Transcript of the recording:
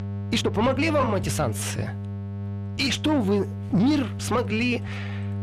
и что, помогли вам эти санкции? И что вы мир смогли